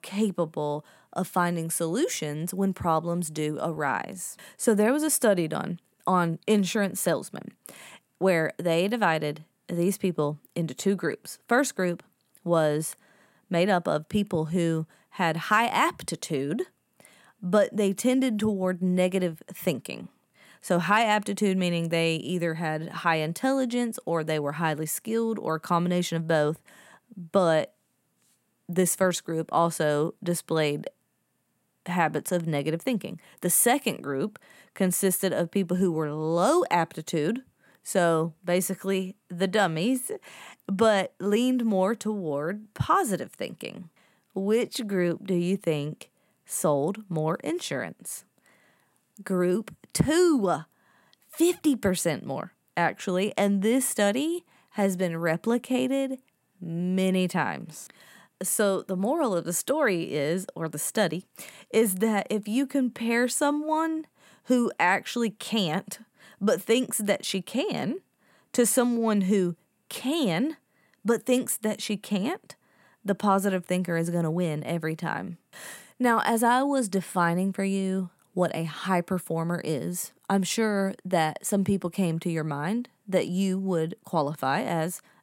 capable of finding solutions when problems do arise. So, there was a study done. On insurance salesmen, where they divided these people into two groups. First group was made up of people who had high aptitude, but they tended toward negative thinking. So, high aptitude meaning they either had high intelligence or they were highly skilled or a combination of both, but this first group also displayed. Habits of negative thinking. The second group consisted of people who were low aptitude, so basically the dummies, but leaned more toward positive thinking. Which group do you think sold more insurance? Group two, 50% more, actually, and this study has been replicated many times. So, the moral of the story is, or the study, is that if you compare someone who actually can't but thinks that she can to someone who can but thinks that she can't, the positive thinker is going to win every time. Now, as I was defining for you what a high performer is, I'm sure that some people came to your mind that you would qualify as